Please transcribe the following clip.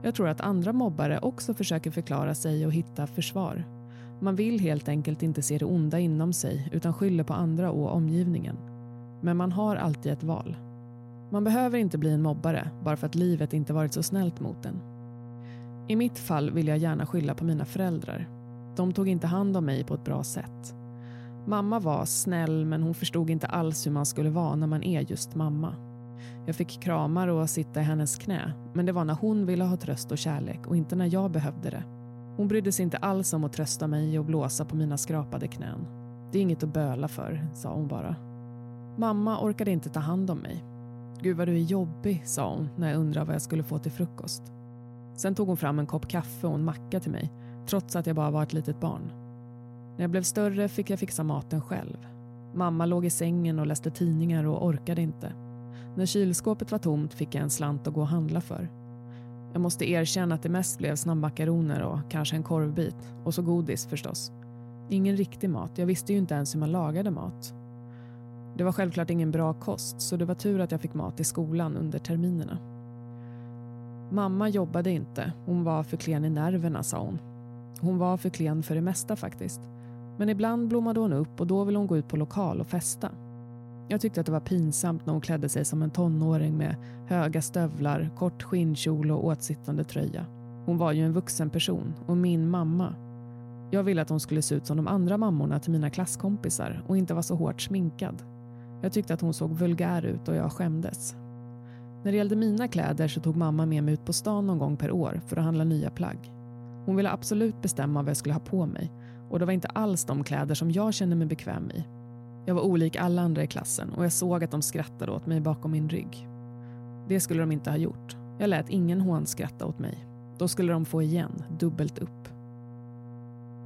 Jag tror att andra mobbare också försöker förklara sig och hitta försvar. Man vill helt enkelt inte se det onda inom sig, utan skyller på andra och omgivningen. Men man har alltid ett val. Man behöver inte bli en mobbare bara för att livet inte varit så snällt mot en. I mitt fall vill jag gärna skylla på mina föräldrar. De tog inte hand om mig på ett bra sätt. Mamma var snäll, men hon förstod inte alls hur man skulle vara när man är just mamma. Jag fick kramar och sitta i hennes knä, men det var när hon ville ha tröst och kärlek och inte när jag behövde det. Hon brydde sig inte alls om att trösta mig och blåsa på mina skrapade knän. Det är inget att böla för, sa hon bara. Mamma orkade inte ta hand om mig. Gud vad du är jobbig, sa hon när jag undrade vad jag skulle få till frukost. Sen tog hon fram en kopp kaffe och en macka till mig, trots att jag bara var ett litet barn. När jag blev större fick jag fixa maten själv. Mamma låg i sängen och läste tidningar och orkade inte. När kylskåpet var tomt fick jag en slant att gå och handla för. Jag måste erkänna att det mest blev snabbmakaroner och kanske en korvbit. Och så godis, förstås. Ingen riktig mat. Jag visste ju inte ens hur man lagade mat. Det var självklart ingen bra kost så det var tur att jag fick mat i skolan under terminerna. Mamma jobbade inte. Hon var för klen i nerverna, sa hon. Hon var för klen för det mesta, faktiskt. Men ibland blommade hon upp och då ville hon gå ut på lokal och festa. Jag tyckte att det var pinsamt när hon klädde sig som en tonåring med höga stövlar, kort skinnkjol och åtsittande tröja. Hon var ju en vuxen person och min mamma. Jag ville att hon skulle se ut som de andra mammorna till mina klasskompisar och inte vara så hårt sminkad. Jag tyckte att hon såg vulgär ut och jag skämdes. När det gällde mina kläder så tog mamma med mig ut på stan någon gång per år för att handla nya plagg. Hon ville absolut bestämma vad jag skulle ha på mig och det var inte alls de kläder som jag kände mig bekväm i. Jag var olik alla andra i klassen och jag såg att de skrattade åt mig bakom min rygg. Det skulle de inte ha gjort. Jag lät ingen hån skratta åt mig. Då skulle de få igen, dubbelt upp.